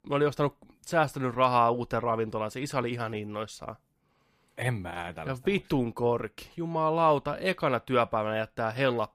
oli ostanut, säästänyt rahaa uuteen ravintolaan, ja se isä oli ihan innoissaan. En mä Ja vitun olisi. korki. Jumalauta, ekana työpäivänä jättää hella